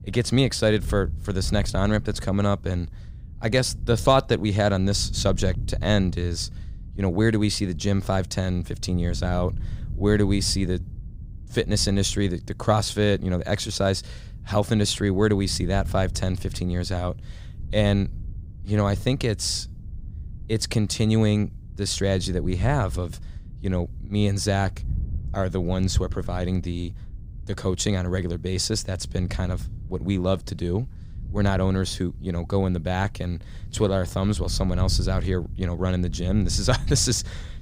it gets me excited for for this next on-ramp that's coming up and i guess the thought that we had on this subject to end is you know where do we see the gym 5, 10, 15 years out where do we see the fitness industry the, the crossfit you know the exercise health industry where do we see that 5 10 15 years out and you know i think it's it's continuing the strategy that we have of you know me and Zach are the ones who are providing the the coaching on a regular basis that's been kind of what we love to do we're not owners who you know go in the back and twiddle our thumbs while someone else is out here you know running the gym this is this is